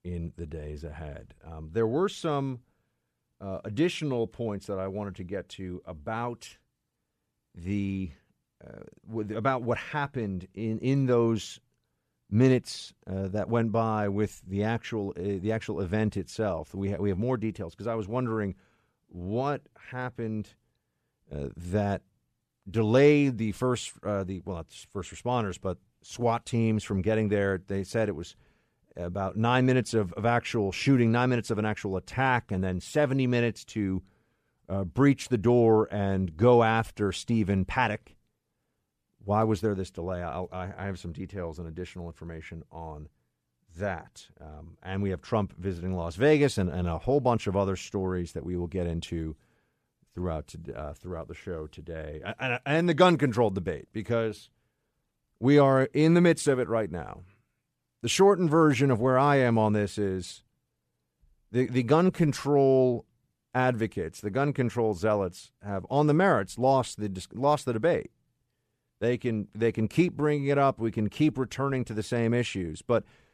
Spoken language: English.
in the days ahead. Um, there were some uh, additional points that I wanted to get to about the uh, about what happened in, in those. Minutes uh, that went by with the actual uh, the actual event itself we ha- we have more details because I was wondering what happened uh, that delayed the first uh, the well not the first responders but SWAT teams from getting there they said it was about nine minutes of of actual shooting nine minutes of an actual attack and then seventy minutes to uh, breach the door and go after Stephen Paddock. Why was there this delay? I'll, I have some details and additional information on that. Um, and we have Trump visiting Las Vegas and, and a whole bunch of other stories that we will get into throughout to, uh, throughout the show today. And, and the gun control debate, because we are in the midst of it right now. The shortened version of where I am on this is. The, the gun control advocates, the gun control zealots have on the merits lost the lost the debate they can they can keep bringing it up we can keep returning to the same issues but